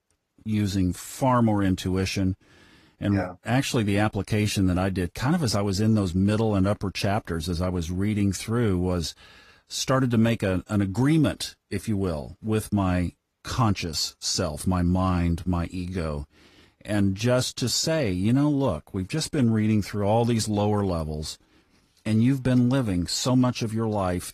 using far more intuition. And yeah. actually, the application that I did, kind of as I was in those middle and upper chapters, as I was reading through, was started to make a, an agreement, if you will, with my conscious self, my mind, my ego. And just to say, you know, look, we've just been reading through all these lower levels, and you've been living so much of your life